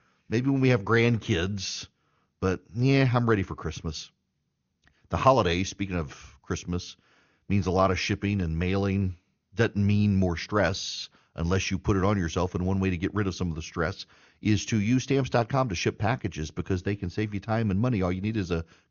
maybe when we have grandkids but yeah i'm ready for christmas the holiday speaking of christmas means a lot of shipping and mailing Doesn't mean more stress Unless you put it on yourself, and one way to get rid of some of the stress is to use stamps.com to ship packages because they can save you time and money. All you need is a